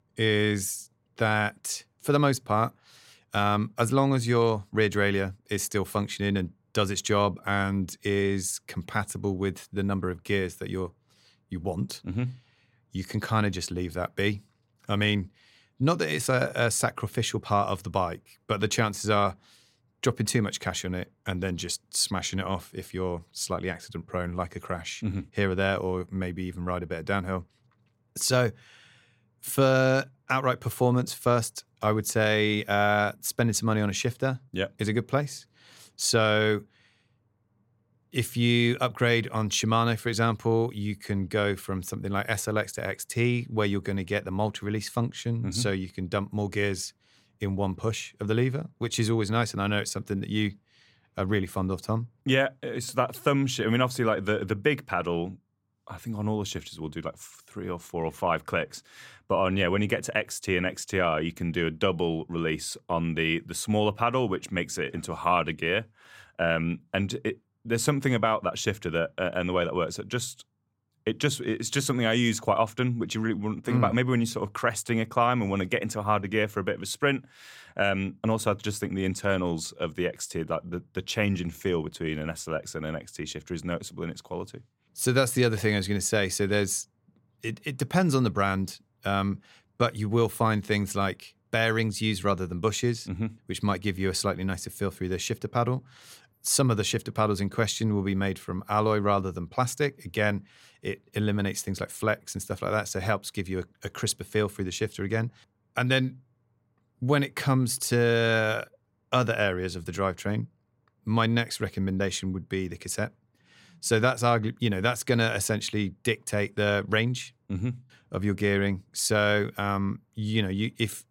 is that for the most part. Um, as long as your rear derailleur is still functioning and does its job and is compatible with the number of gears that you're, you want, mm-hmm. you can kind of just leave that be. I mean, not that it's a, a sacrificial part of the bike, but the chances are dropping too much cash on it and then just smashing it off if you're slightly accident-prone, like a crash mm-hmm. here or there, or maybe even ride a bit of downhill. So for outright performance, first... I would say uh, spending some money on a shifter yep. is a good place. So, if you upgrade on Shimano, for example, you can go from something like SLX to XT, where you're gonna get the multi release function. Mm-hmm. So, you can dump more gears in one push of the lever, which is always nice. And I know it's something that you are really fond of, Tom. Yeah, it's that thumb shit. I mean, obviously, like the, the big paddle. I think on all the shifters we'll do like f- three or four or five clicks, but on yeah when you get to XT and XTR you can do a double release on the the smaller paddle which makes it into a harder gear. Um, and it, there's something about that shifter that uh, and the way that works that just it just it's just something I use quite often which you really wouldn't think mm. about maybe when you are sort of cresting a climb and want to get into a harder gear for a bit of a sprint. Um, and also I just think the internals of the XT like the, the change in feel between an SLX and an XT shifter is noticeable in its quality. So, that's the other thing I was going to say. So, there's, it, it depends on the brand, um, but you will find things like bearings used rather than bushes, mm-hmm. which might give you a slightly nicer feel through the shifter paddle. Some of the shifter paddles in question will be made from alloy rather than plastic. Again, it eliminates things like flex and stuff like that. So, it helps give you a, a crisper feel through the shifter again. And then when it comes to other areas of the drivetrain, my next recommendation would be the cassette. So that's argu- you know, that's going to essentially dictate the range mm-hmm. of your gearing. So, um, you know, you if